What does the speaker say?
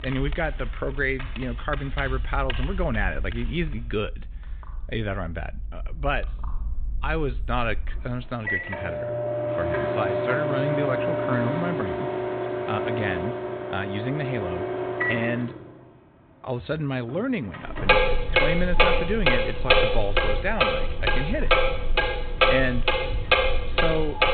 and we've got the pro grade, you know, carbon fiber paddles, and we're going at it like he's good. Either that or I'm bad. Uh, but I was not a, I was not a good competitor for him. So I started running the electrical current over my brain. Uh, again, uh, using the Halo. And all of a sudden, my learning went up. And it, like, 20 minutes after doing it, it's like the ball slows down and I, I can hit it. And so